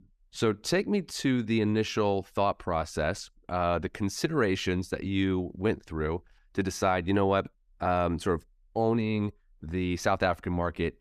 So take me to the initial thought process, uh, the considerations that you went through to decide, you know what? um sort of owning the South African market